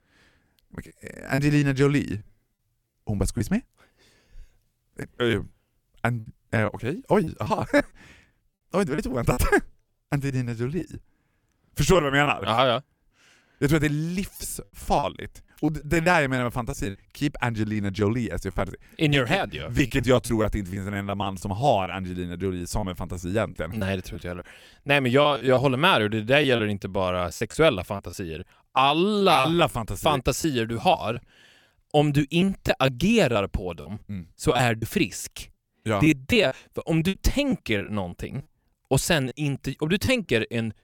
okay. Angelina Jolie, hon bara, squeeze me? And... Uh, Okej, okay. oj, jaha. det var lite oväntat. Angelina Jolie. Förstår du vad jag menar? Aha, ja. Jag tror att det är livsfarligt. Och det är det där jag menar med fantasin, keep Angelina Jolie as your fantasy. In your head Vil- ja Vilket jag tror att det inte finns en enda man som har Angelina Jolie som en fantasi egentligen. Nej det tror jag inte jag heller. Nej men jag, jag håller med dig, det där gäller inte bara sexuella fantasier. Alla, Alla fantasier. fantasier du har, om du inte agerar på dem mm. så är du frisk. Det är det, för om du tänker någonting och sen inte, om du tänker en